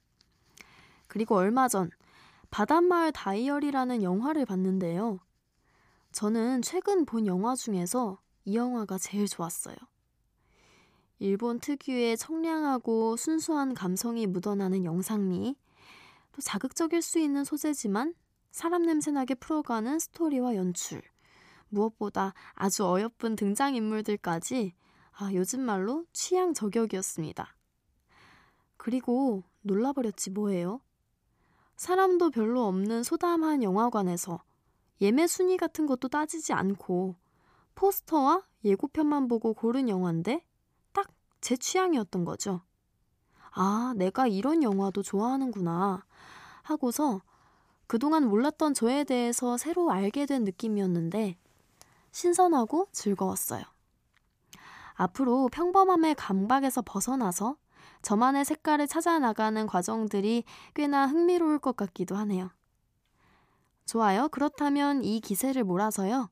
그리고 얼마 전, 바닷마을 다이어리라는 영화를 봤는데요. 저는 최근 본 영화 중에서 이 영화가 제일 좋았어요. 일본 특유의 청량하고 순수한 감성이 묻어나는 영상미, 또 자극적일 수 있는 소재지만 사람 냄새나게 풀어가는 스토리와 연출, 무엇보다 아주 어여쁜 등장인물들까지, 아, 요즘 말로 취향 저격이었습니다. 그리고 놀라버렸지 뭐예요? 사람도 별로 없는 소담한 영화관에서 예매 순위 같은 것도 따지지 않고, 포스터와 예고편만 보고 고른 영화인데 딱제 취향이었던 거죠. 아, 내가 이런 영화도 좋아하는구나 하고서 그동안 몰랐던 저에 대해서 새로 알게 된 느낌이었는데 신선하고 즐거웠어요. 앞으로 평범함의 감박에서 벗어나서 저만의 색깔을 찾아 나가는 과정들이 꽤나 흥미로울 것 같기도 하네요. 좋아요. 그렇다면 이 기세를 몰아서요.